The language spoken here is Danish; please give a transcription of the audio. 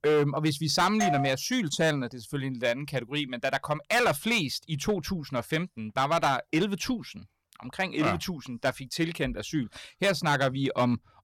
Øhm, og hvis vi sammenligner med asyltallene, det er selvfølgelig en lidt anden kategori. Men da der kom allerflest i 2015, der var der 11.000, omkring 11.000, ja. der fik tilkendt asyl. Her snakker vi om